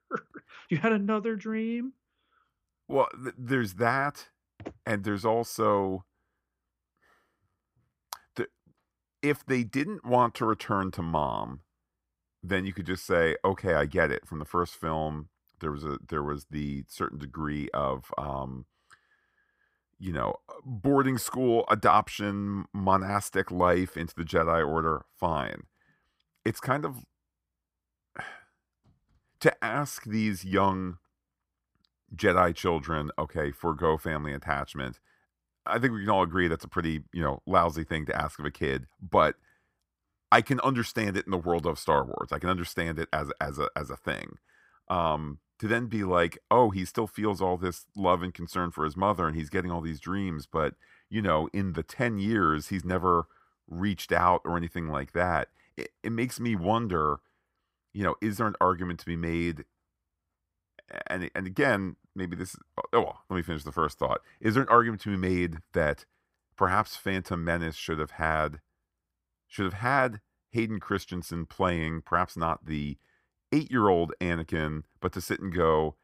you had another dream. Well, th- there's that, and there's also the if they didn't want to return to mom, then you could just say, "Okay, I get it." From the first film, there was a there was the certain degree of um you know boarding school adoption monastic life into the jedi order fine it's kind of to ask these young jedi children okay forgo family attachment i think we can all agree that's a pretty you know lousy thing to ask of a kid but i can understand it in the world of star wars i can understand it as as a as a thing um to then be like, oh, he still feels all this love and concern for his mother and he's getting all these dreams, but you know, in the 10 years he's never reached out or anything like that. It it makes me wonder, you know, is there an argument to be made and and again, maybe this is, oh well, let me finish the first thought. Is there an argument to be made that perhaps Phantom Menace should have had should have had Hayden Christensen playing, perhaps not the Eight year old Anakin, but to sit and go